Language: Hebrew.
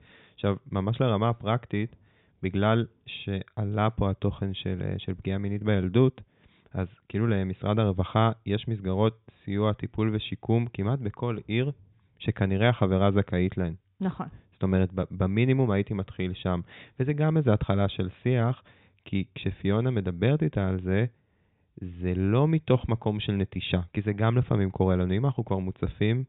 ממש לרמה הפרקטית, בגלל שעלה פה התוכן של, של פגיעה מינית בילדות, אז כאילו למשרד הרווחה יש מסגרות סיוע, טיפול ושיקום כמעט בכל עיר, שכנראה החברה זכאית להן. נכון. זאת אומרת, במינימום הייתי מתחיל שם. וזה גם איזו התחלה של שיח, כי כשפיונה מדברת איתה על זה, זה לא מתוך מקום של נטישה, כי זה גם לפעמים קורה לנו. אם אנחנו כבר מוצפים